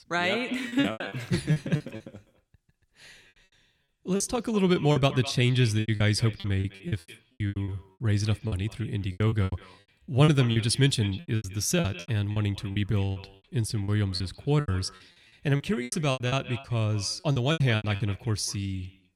Right? Yep. Yep. Let's talk a little bit more about the changes that you guys hope to make if you raise enough money through Indiegogo. One of them you just mentioned is the set and wanting to rebuild Ensign Williams's quarters. And I'm curious about that because, on the one hand, I can, of course, see